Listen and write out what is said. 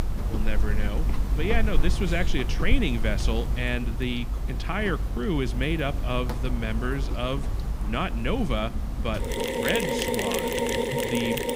we'll never know. But yeah, no, this was actually a training vessel, and the entire crew is made up of the members of not Nova, but Red Squad. The